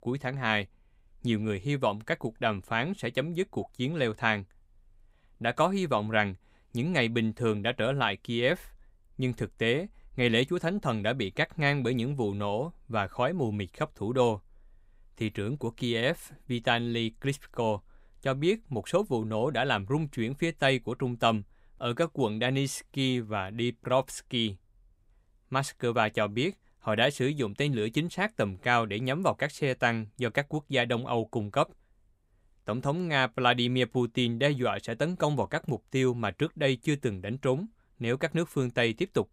cuối tháng 2. Nhiều người hy vọng các cuộc đàm phán sẽ chấm dứt cuộc chiến leo thang. Đã có hy vọng rằng những ngày bình thường đã trở lại Kiev, nhưng thực tế, ngày lễ Chúa Thánh thần đã bị cắt ngang bởi những vụ nổ và khói mù mịt khắp thủ đô. Thị trưởng của Kiev, Vitaly Klitschko, cho biết một số vụ nổ đã làm rung chuyển phía tây của trung tâm ở các quận Danisky và Diprotsky. Moscow cho biết họ đã sử dụng tên lửa chính xác tầm cao để nhắm vào các xe tăng do các quốc gia Đông Âu cung cấp. Tổng thống Nga Vladimir Putin đe dọa sẽ tấn công vào các mục tiêu mà trước đây chưa từng đánh trúng nếu các nước phương Tây tiếp tục